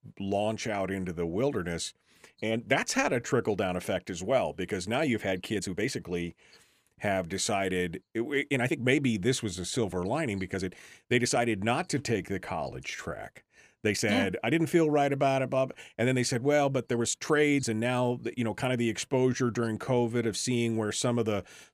launch out into the wilderness. And that's had a trickle down effect as well, because now you've had kids who basically. Have decided, and I think maybe this was a silver lining because it, they decided not to take the college track. They said yeah. I didn't feel right about it, Bob. And then they said, well, but there was trades, and now you know, kind of the exposure during COVID of seeing where some of the